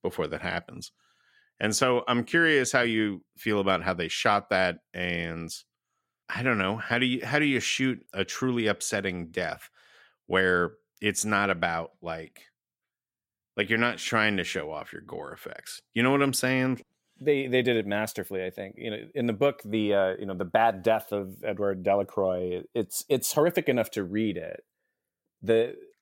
before that happens and so i'm curious how you feel about how they shot that and i don't know how do you how do you shoot a truly upsetting death where it's not about like like you're not trying to show off your gore effects you know what i'm saying they, they did it masterfully. I think you know in the book the uh, you know the bad death of Edward Delacroix. It's it's horrific enough to read it. The